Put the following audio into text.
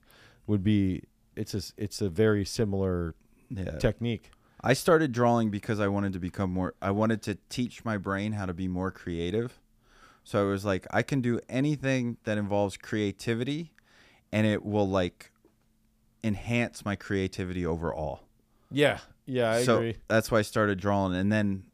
would be it's a it's a very similar yeah. technique i started drawing because i wanted to become more i wanted to teach my brain how to be more creative so I was like, I can do anything that involves creativity and it will like enhance my creativity overall. Yeah. Yeah, I so agree. That's why I started drawing and then